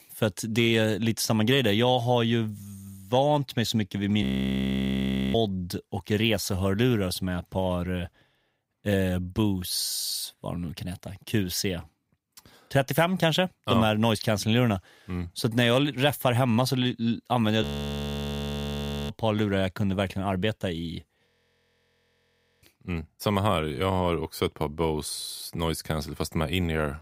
för att det är lite samma grej där. Jag har ju vant mig så mycket vid mina podd och resehörlurar som är ett par eh, boos vad nu kan heta, QC35 kanske, ja. de här noise cancelling-lurarna. Mm. Så att när jag räffar hemma så använder jag ett par lurar jag kunde verkligen arbeta i. Mm. Samma här, jag har också ett par Bose Noise Cancel, fast de här